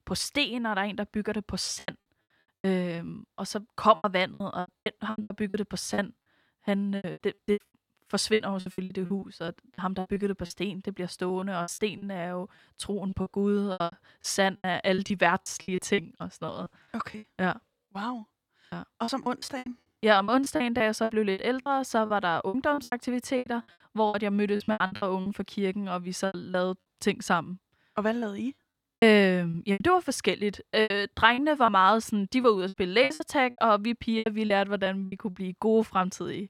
på sten, og der er en, der bygger det på sand. Øhm, og så kommer vandet, og den, ham, der har bygget det på sand, han, øh, det, det forsvinder jo selvfølgelig i det hus. Og ham, der har bygget det på sten, det bliver stående. Og stenen er jo troen på Gud, og sand er alle de værtslige ting og sådan noget. Okay. Ja. Wow. Ja. Og som om onsdagen? Ja, om onsdagen, da jeg så blev lidt ældre, så var der ungdomsaktiviteter, hvor jeg mødtes med andre unge fra kirken, og vi så lavede ting sammen. Og hvad lavede I? Øh, jamen, det var forskelligt. Øh, drengene var meget sådan, de var ude at spille lasertag, og vi piger, vi lærte, hvordan vi kunne blive gode fremtidige